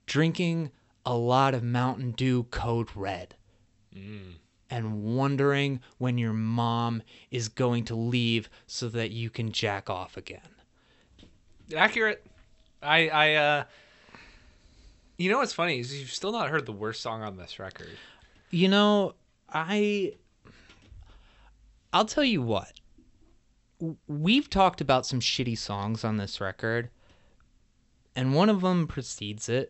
drinking a lot of Mountain Dew code red. Mm. and wondering when your mom is going to leave so that you can jack off again accurate i i uh you know what's funny is you've still not heard the worst song on this record you know i i'll tell you what we've talked about some shitty songs on this record and one of them precedes it